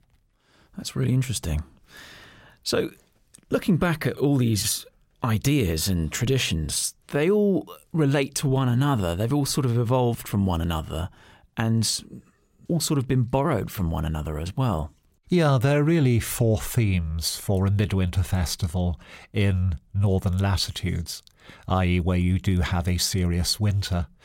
that's really interesting so looking back at all these ideas and traditions they all relate to one another they've all sort of evolved from one another and all sort of been borrowed from one another as well yeah, there are really four themes for a midwinter festival in northern latitudes, i.e., where you do have a serious winter.